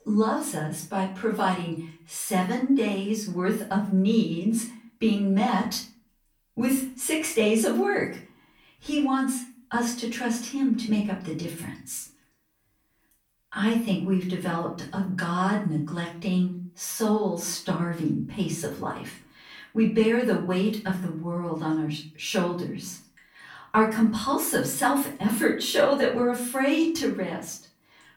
loves us by providing seven days worth of needs being met with six days of work. He wants us to trust Him to make up the difference. I think we've developed a God neglecting soul starving pace of life we bear the weight of the world on our shoulders our compulsive self-effort show that we're afraid to rest